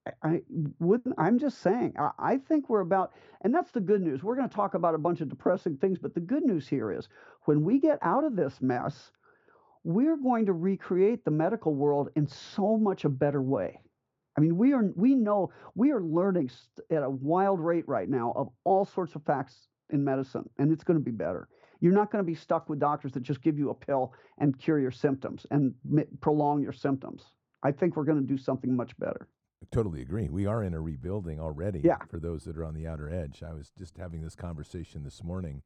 i wouldn't i'm just saying i, I think we're about and that's the good news we're going to talk about a bunch of depressing things but the good news here is when we get out of this mess we're going to recreate the medical world in so much a better way i mean we are we know we are learning st- at a wild rate right now of all sorts of facts in medicine and it's going to be better you're not going to be stuck with doctors that just give you a pill and cure your symptoms and m- prolong your symptoms i think we're going to do something much better I totally agree we are in a rebuilding already yeah. for those that are on the outer edge i was just having this conversation this morning